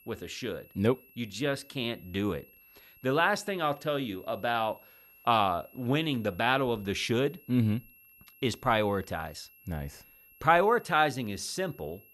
with a should. Nope. You just can't do it. The last thing I'll tell you about uh, winning the battle of the should. Mm hmm. Is prioritize nice? Prioritizing is simple,